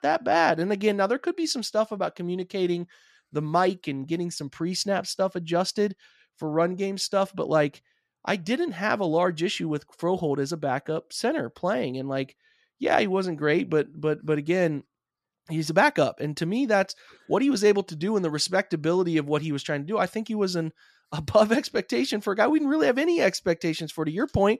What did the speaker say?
that bad and again now there could be some stuff about communicating the mic and getting some pre-snap stuff adjusted for run game stuff but like i didn't have a large issue with froholt as a backup center playing and like yeah he wasn't great but but but again he's a backup and to me that's what he was able to do and the respectability of what he was trying to do i think he was an Above expectation for a guy, we didn't really have any expectations for to your point.